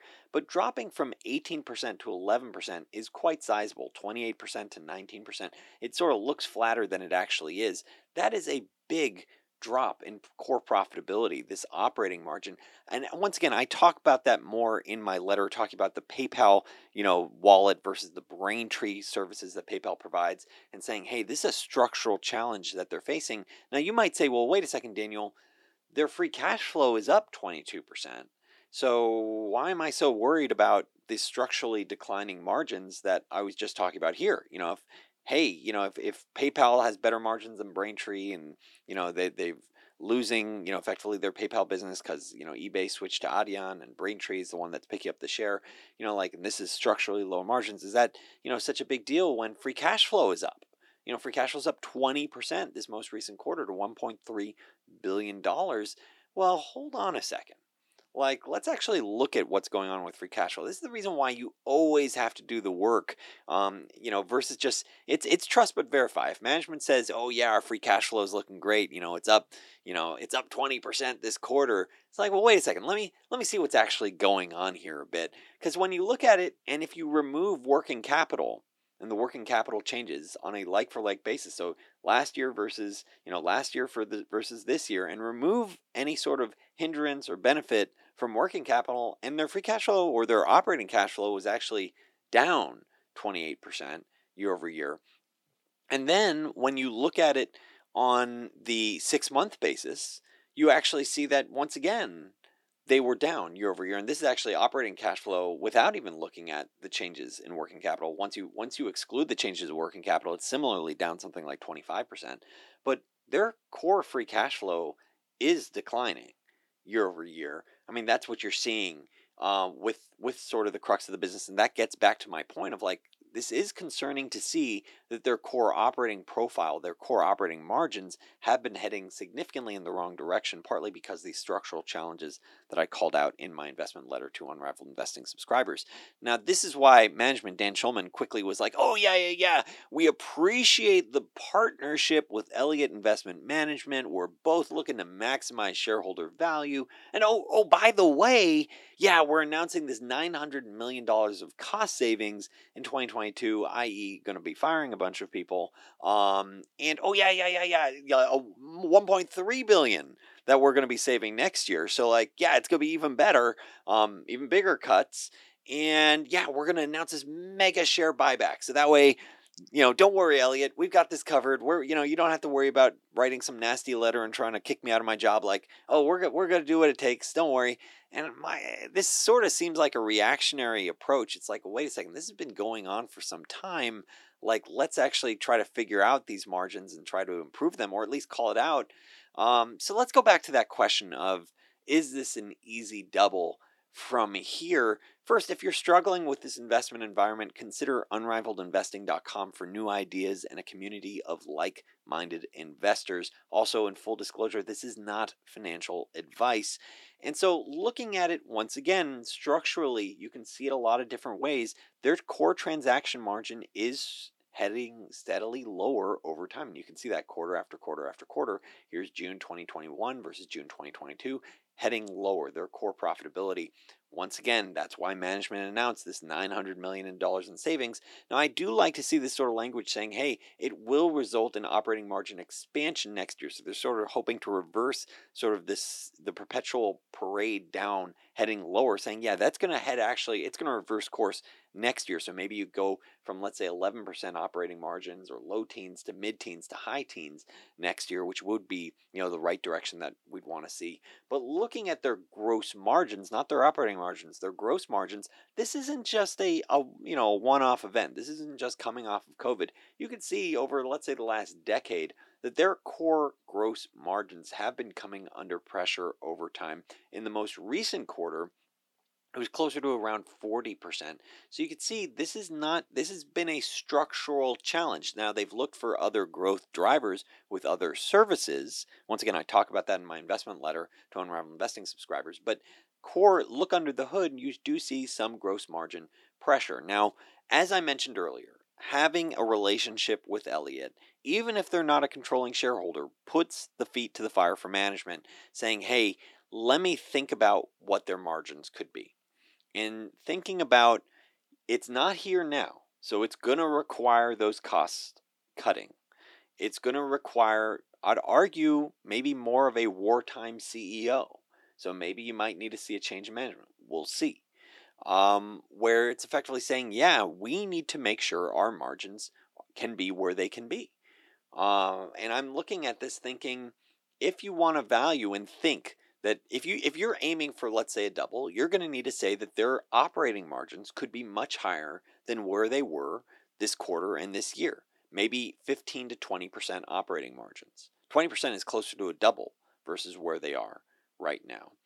but dropping from 18% to 11% is quite sizable 28% to 19%. It sort of looks flatter than it actually is. That is a big drop in core profitability, this operating margin. And once again, I talk about that more in my letter talking about the PayPal, you know, wallet versus the BrainTree services that PayPal provides and saying, "Hey, this is a structural challenge that they're facing." Now, you might say, "Well, wait a second, Daniel." their free cash flow is up 22%. So why am I so worried about the structurally declining margins that I was just talking about here? You know, if hey, you know, if, if PayPal has better margins than Braintree and you know they they've losing, you know, effectively their PayPal business cuz you know eBay switched to Adyen and Braintree is the one that's picking up the share, you know like and this is structurally lower margins, is that, you know, such a big deal when free cash flow is up? Free cash flow is up 20% this most recent quarter to 1.3 billion dollars. Well, hold on a second. Like, let's actually look at what's going on with free cash flow. This is the reason why you always have to do the work. Um, you know, versus just it's it's trust but verify. If management says, Oh, yeah, our free cash flow is looking great, you know, it's up, you know, it's up 20% this quarter, it's like, well, wait a second, let me let me see what's actually going on here a bit. Because when you look at it and if you remove working capital, and the working capital changes on a like-for-like basis so last year versus you know last year for the versus this year and remove any sort of hindrance or benefit from working capital and their free cash flow or their operating cash flow was actually down 28% year over year and then when you look at it on the six-month basis you actually see that once again they were down year over year and this is actually operating cash flow without even looking at the changes in working capital once you once you exclude the changes in working capital it's similarly down something like 25% but their core free cash flow is declining year over year i mean that's what you're seeing uh, with with sort of the crux of the business and that gets back to my point of like this is concerning to see that their core operating profile, their core operating margins, have been heading significantly in the wrong direction, partly because of these structural challenges that I called out in my investment letter to Unrivaled Investing subscribers. Now, this is why management Dan Schulman quickly was like, "Oh yeah, yeah, yeah. We appreciate the partnership with Elliott Investment Management. We're both looking to maximize shareholder value. And oh, oh, by the way, yeah, we're announcing this $900 million of cost savings in 2022. I.e., going to be firing." A bunch of people um and oh yeah yeah yeah yeah yeah 1.3 billion that we're gonna be saving next year so like yeah it's gonna be even better um even bigger cuts and yeah we're gonna announce this mega share buyback so that way you know, don't worry, Elliot. We've got this covered. We're, you know, you don't have to worry about writing some nasty letter and trying to kick me out of my job. Like, oh, we're go- we're gonna do what it takes. Don't worry. And my, this sort of seems like a reactionary approach. It's like, wait a second, this has been going on for some time. Like, let's actually try to figure out these margins and try to improve them, or at least call it out. Um, So let's go back to that question of: Is this an easy double from here? First, if you're struggling with this investment environment, consider unrivaledinvesting.com for new ideas and a community of like minded investors. Also, in full disclosure, this is not financial advice. And so, looking at it once again, structurally, you can see it a lot of different ways. Their core transaction margin is heading steadily lower over time. And you can see that quarter after quarter after quarter. Here's June 2021 versus June 2022 heading lower, their core profitability. Once again, that's why management announced this $900 million in savings. Now, I do like to see this sort of language saying, "Hey, it will result in operating margin expansion next year." So they're sort of hoping to reverse sort of this the perpetual parade down, heading lower, saying, "Yeah, that's going to head actually, it's going to reverse course next year." So maybe you go from let's say 11% operating margins or low teens to mid teens to high teens next year, which would be you know the right direction that we'd want to see. But looking at their gross margins, not their operating. Margins, their gross margins. This isn't just a, a you know a one-off event. This isn't just coming off of COVID. You can see over let's say the last decade that their core gross margins have been coming under pressure over time. In the most recent quarter, it was closer to around forty percent. So you can see this is not this has been a structural challenge. Now they've looked for other growth drivers with other services. Once again, I talk about that in my investment letter to Unravel Investing subscribers, but. Core, look under the hood, and you do see some gross margin pressure. Now, as I mentioned earlier, having a relationship with Elliot, even if they're not a controlling shareholder, puts the feet to the fire for management saying, hey, let me think about what their margins could be. And thinking about it's not here now, so it's going to require those costs cutting. It's going to require, I'd argue, maybe more of a wartime CEO. So maybe you might need to see a change in management. We'll see um, where it's effectively saying, yeah, we need to make sure our margins can be where they can be. Uh, and I'm looking at this thinking, if you want to value and think that if you if you're aiming for, let's say, a double, you're going to need to say that their operating margins could be much higher than where they were this quarter and this year, maybe 15 to 20 percent operating margins. 20 percent is closer to a double versus where they are. Right now.